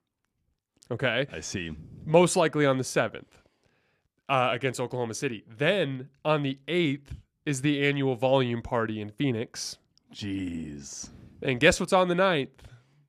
Okay, I see. Most likely on the seventh. Uh, against Oklahoma City. Then on the eighth is the annual volume party in Phoenix. Jeez. And guess what's on the ninth?